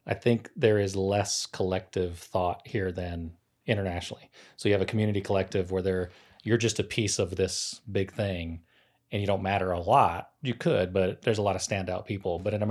I think there is less collective thought here than internationally. So you have a community collective where you're just a piece of this big thing, and you don't matter a lot. You could, but there's a lot of standout people. But in